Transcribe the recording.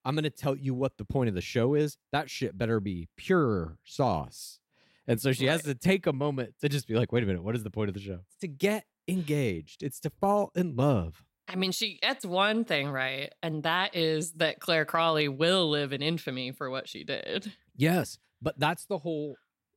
I'm gonna tell you what the point of the show is. That shit better be pure sauce. And so she has to take a moment to just be like, "Wait a minute, what is the point of the show? It's to get engaged. It's to fall in love." i mean she gets one thing right and that is that claire crawley will live in infamy for what she did yes but that's the whole